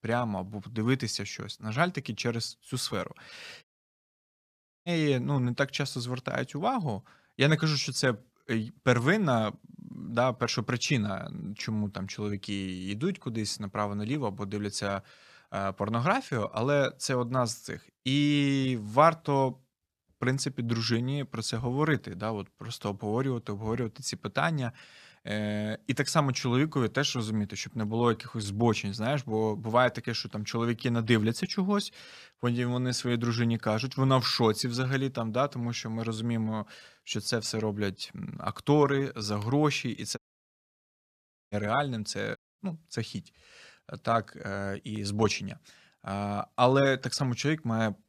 або подивитися щось. На жаль, таки через цю сферу, неї ну, не так часто звертають увагу. Я не кажу, що це первинна да, перша причина, чому там чоловіки йдуть кудись направо, наліво або дивляться порнографію, але це одна з цих. І варто в принципі дружині про це говорити. да, от Просто обговорювати, обговорювати ці питання. І так само чоловікові теж розуміти, щоб не було якихось збочень, знаєш, бо буває таке, що там чоловіки надивляться чогось, потім вони своїй дружині кажуть, вона в шоці взагалі, там, да, тому що ми розуміємо, що це все роблять актори за гроші, і це є реальним, це ну, це хіт, так, і збочення. Але так само чоловік має